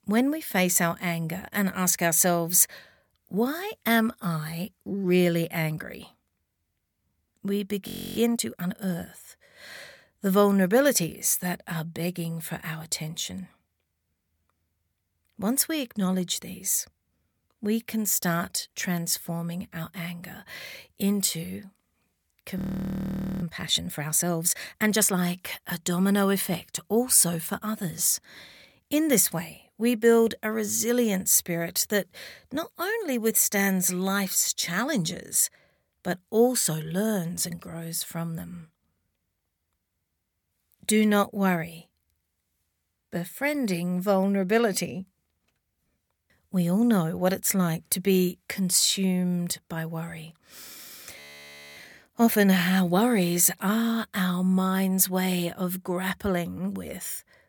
When we face our anger and ask ourselves, why am I really angry? We begin to unearth the vulnerabilities that are begging for our attention. Once we acknowledge these, we can start transforming our anger into compassion for ourselves and just like a domino effect, also for others. In this way, we build a resilient spirit that not only withstands life's challenges but also learns and grows from them. Do not worry. Befriending vulnerability. We all know what it's like to be consumed by worry. Often, our worries are our mind's way of grappling with